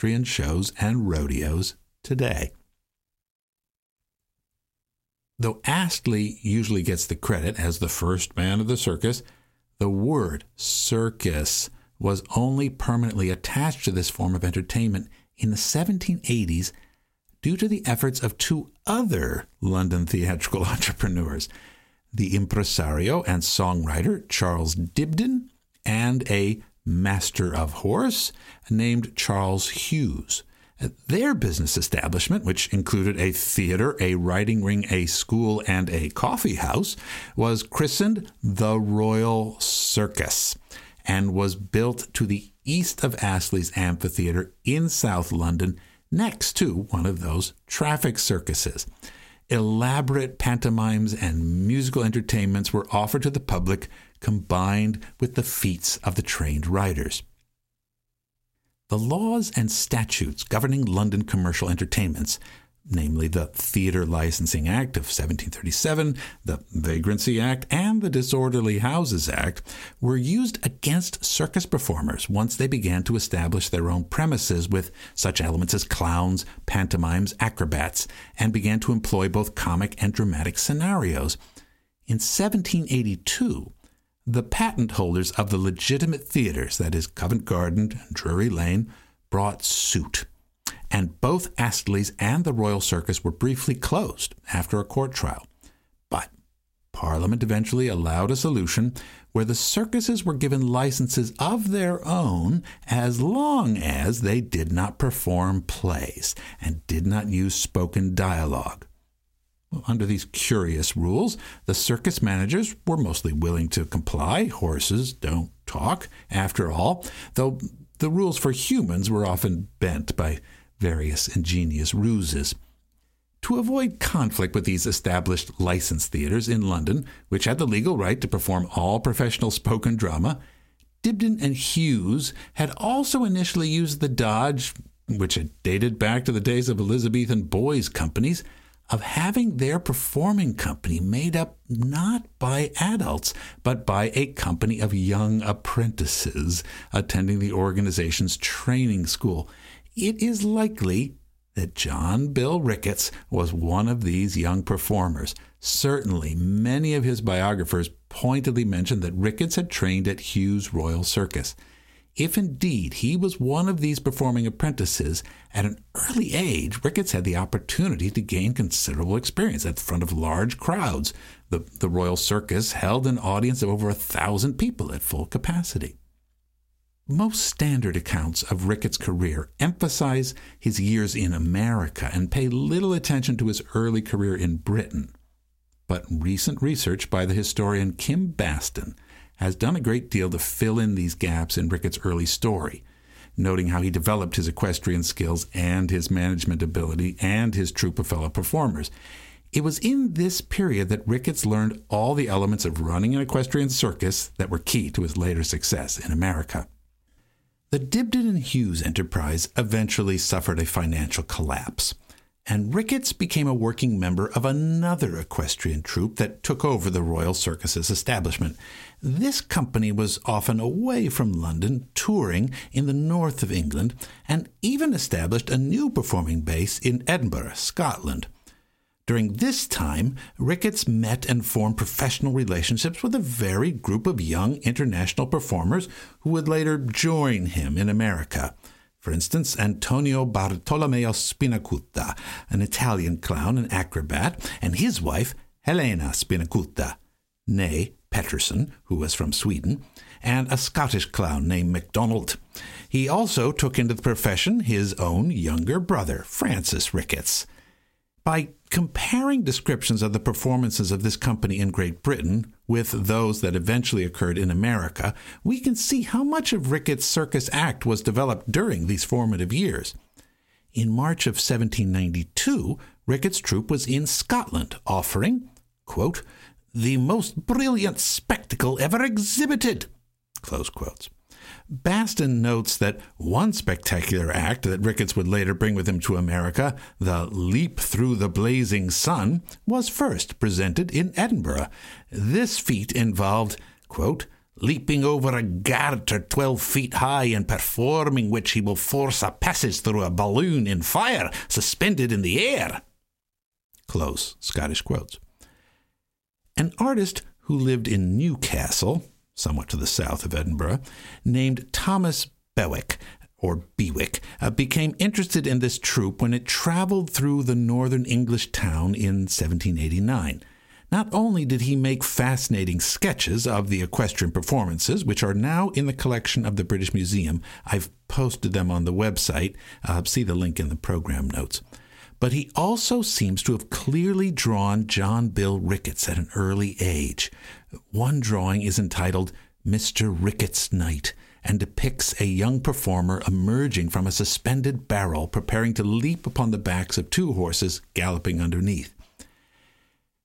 shows and rodeos today. though astley usually gets the credit as the first man of the circus the word circus was only permanently attached to this form of entertainment. In the 1780s, due to the efforts of two other London theatrical entrepreneurs, the impresario and songwriter Charles Dibden and a master of horse named Charles Hughes. Their business establishment, which included a theater, a riding ring, a school, and a coffee house, was christened the Royal Circus and was built to the East of Astley's Amphitheatre in South London, next to one of those traffic circuses, elaborate pantomimes and musical entertainments were offered to the public, combined with the feats of the trained riders. The laws and statutes governing London commercial entertainments. Namely, the Theater Licensing Act of 1737, the Vagrancy Act, and the Disorderly Houses Act were used against circus performers once they began to establish their own premises with such elements as clowns, pantomimes, acrobats, and began to employ both comic and dramatic scenarios. In 1782, the patent holders of the legitimate theaters, that is, Covent Garden and Drury Lane, brought suit. And both Astley's and the Royal Circus were briefly closed after a court trial. But Parliament eventually allowed a solution where the circuses were given licenses of their own as long as they did not perform plays and did not use spoken dialogue. Well, under these curious rules, the circus managers were mostly willing to comply. Horses don't talk, after all, though the rules for humans were often bent by. Various ingenious ruses. To avoid conflict with these established licensed theaters in London, which had the legal right to perform all professional spoken drama, Dibden and Hughes had also initially used the dodge, which had dated back to the days of Elizabethan boys' companies, of having their performing company made up not by adults, but by a company of young apprentices attending the organization's training school. It is likely that John Bill Ricketts was one of these young performers. Certainly, many of his biographers pointedly mentioned that Ricketts had trained at Hughes Royal Circus. If indeed he was one of these performing apprentices at an early age, Ricketts had the opportunity to gain considerable experience at the front of large crowds. The, the Royal Circus held an audience of over a thousand people at full capacity. Most standard accounts of Rickett's career emphasize his years in America and pay little attention to his early career in Britain but recent research by the historian Kim Baston has done a great deal to fill in these gaps in Rickett's early story noting how he developed his equestrian skills and his management ability and his troupe of fellow performers it was in this period that Ricketts learned all the elements of running an equestrian circus that were key to his later success in America the Dibden and Hughes enterprise eventually suffered a financial collapse, and Ricketts became a working member of another equestrian troupe that took over the Royal Circus's establishment. This company was often away from London, touring in the north of England, and even established a new performing base in Edinburgh, Scotland. During this time, Ricketts met and formed professional relationships with a varied group of young international performers would later join him in America. For instance, Antonio Bartolomeo Spinacuta, an Italian clown and acrobat, and his wife, Helena Spinacuta, nay, Pettersson, who was from Sweden, and a Scottish clown named MacDonald. He also took into the profession his own younger brother, Francis Ricketts. By comparing descriptions of the performances of this company in Great Britain— with those that eventually occurred in america we can see how much of rickett's circus act was developed during these formative years in march of 1792 rickett's troupe was in scotland offering quote, "the most brilliant spectacle ever exhibited" baston notes that one spectacular act that rickett's would later bring with him to america the leap through the blazing sun was first presented in edinburgh this feat involved, quote, leaping over a garter twelve feet high and performing which he will force a passage through a balloon in fire suspended in the air. Close Scottish quotes. An artist who lived in Newcastle, somewhat to the south of Edinburgh, named Thomas Bewick, or Bewick, uh, became interested in this troupe when it travelled through the northern English town in 1789. Not only did he make fascinating sketches of the equestrian performances, which are now in the collection of the British Museum, I've posted them on the website, I'll see the link in the program notes, but he also seems to have clearly drawn John Bill Ricketts at an early age. One drawing is entitled Mr. Ricketts' Night and depicts a young performer emerging from a suspended barrel preparing to leap upon the backs of two horses galloping underneath.